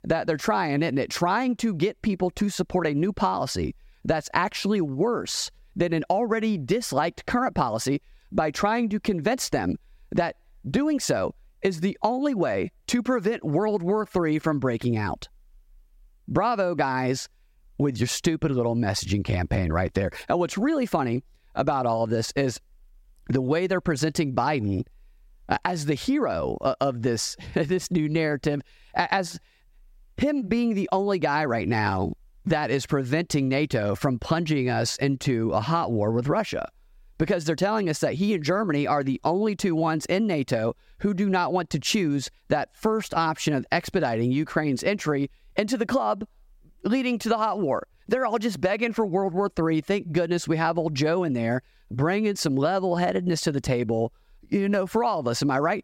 that they're trying, isn't it? Trying to get people to support a new policy that's actually worse than an already disliked current policy by trying to convince them that doing so. Is the only way to prevent World War III from breaking out. Bravo, guys, with your stupid little messaging campaign right there. And what's really funny about all of this is the way they're presenting Biden as the hero of this, this new narrative, as him being the only guy right now that is preventing NATO from plunging us into a hot war with Russia. Because they're telling us that he and Germany are the only two ones in NATO. Who do not want to choose that first option of expediting Ukraine's entry into the club, leading to the hot war? They're all just begging for World War III. Thank goodness we have old Joe in there, bringing some level headedness to the table. You know, for all of us, am I right?